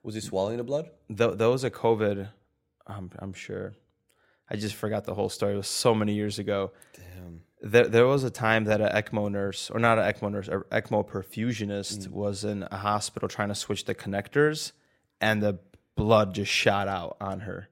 was he swallowing the blood? The, there was a COVID, um, I'm sure. I just forgot the whole story. It was so many years ago. Damn. There, there was a time that an ECMO nurse, or not an ECMO nurse, an ECMO perfusionist mm. was in a hospital trying to switch the connectors, and the blood just shot out on her